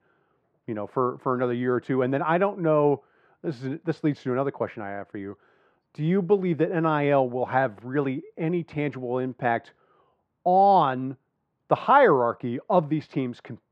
you know for for another year or two and then i don't know this, is, this leads to another question i have for you do you believe that nil will have really any tangible impact on the hierarchy of these teams